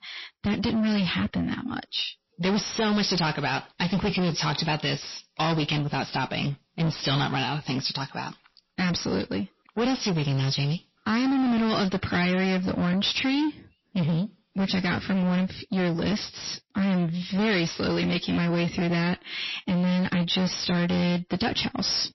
that didn't really happen that much there was so much to talk about i think we could have talked about this all weekend without stopping and still not run out of things to talk about. Absolutely. What else are you reading now, Jamie? I am in the middle of The Priory of the Orange Tree, mm-hmm. which I got from one of your lists. I am very slowly making my way through that. And then I just started The Dutch House